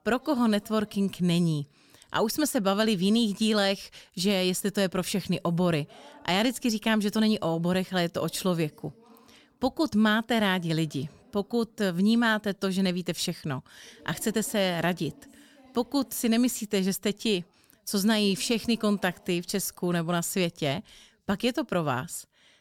pro koho networking není. A už jsme se bavili v jiných dílech, že jestli to je pro všechny obory. A já vždycky říkám, že to není o oborech, ale je to o člověku. Pokud máte rádi lidi, pokud vnímáte to, že nevíte všechno a chcete se radit, pokud si nemyslíte, že jste ti, co znají všechny kontakty v Česku nebo na světě, pak je to pro vás.